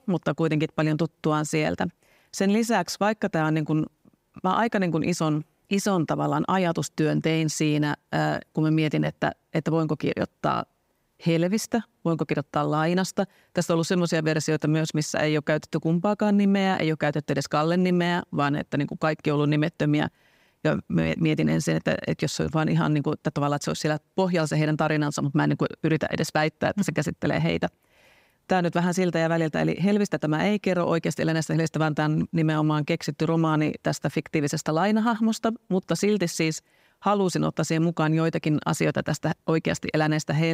mutta kuitenkin paljon tuttuaan sieltä. Sen lisäksi, vaikka tämä on niin kuin, mä aika niin kuin ison ison tavallaan ajatustyön tein siinä, kun mä mietin, että, että, voinko kirjoittaa helvistä, voinko kirjoittaa lainasta. Tässä on ollut sellaisia versioita myös, missä ei ole käytetty kumpaakaan nimeä, ei ole käytetty edes Kallen nimeä, vaan että niin kuin kaikki on ollut nimettömiä. Ja mä mietin ensin, että, että jos se on vaan ihan niin kuin, että tavallaan, se olisi siellä pohjalla se heidän tarinansa, mutta mä en niin kuin, yritä edes väittää, että se käsittelee heitä. Tää nyt vähän siltä ja väliltä. Eli Helvistä tämä ei kerro oikeasti eläneestä Helvistä, vaan tämä nimenomaan keksitty romaani tästä fiktiivisestä lainahahmosta, mutta silti siis halusin ottaa siihen mukaan joitakin asioita tästä oikeasti eläneestä